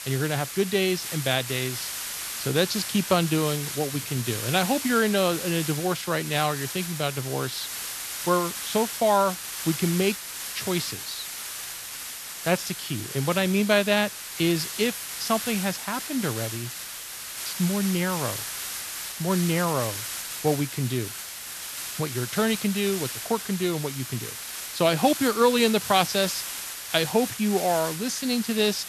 and you're going to have good days and bad days so let's just keep on doing what we can do and i hope you're in a, in a divorce right now or you're thinking about a divorce where so far we can make choices that's the key and what i mean by that is if something has happened already it's more narrow more narrow what we can do what your attorney can do, what the court can do, and what you can do. So, I hope you're early in the process. I hope you are listening to this